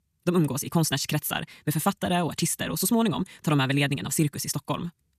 De umgås i konstnärskretsar med författare och artister och så småningom tar de över ledningen av Cirkus i Stockholm.